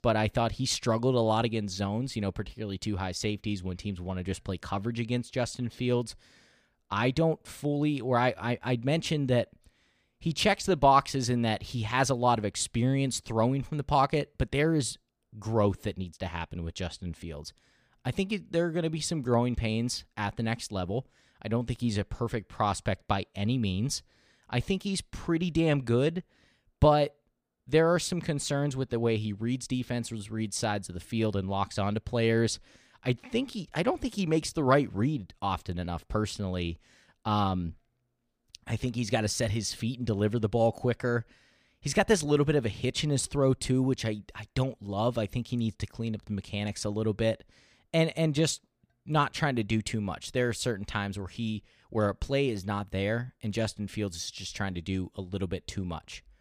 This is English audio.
but I thought he struggled a lot against zones. You know, particularly two high safeties when teams want to just play coverage against Justin Fields. I don't fully, or I, I'd mentioned that he checks the boxes in that he has a lot of experience throwing from the pocket, but there is growth that needs to happen with Justin Fields. I think there are going to be some growing pains at the next level. I don't think he's a perfect prospect by any means. I think he's pretty damn good. But there are some concerns with the way he reads defenses, reads sides of the field, and locks onto players. I think he I don't think he makes the right read often enough, personally. Um, I think he's got to set his feet and deliver the ball quicker. He's got this little bit of a hitch in his throw too, which I, I don't love. I think he needs to clean up the mechanics a little bit and, and just not trying to do too much. There are certain times where he where a play is not there and Justin Fields is just trying to do a little bit too much.